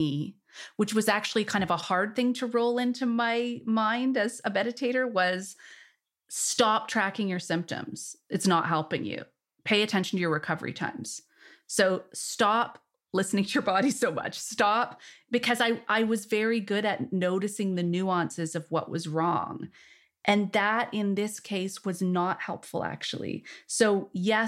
which was actually kind of a hard thing to roll into my mind as a meditator was stop tracking your symptoms it's not helping you pay attention to your recovery times so stop listening to your body so much stop because i i was very good at noticing the nuances of what was wrong and that in this case was not helpful, actually. So,